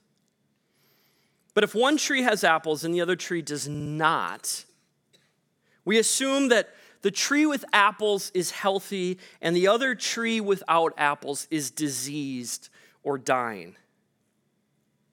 But if one tree has apples and the other tree does not, we assume that the tree with apples is healthy and the other tree without apples is diseased or dying.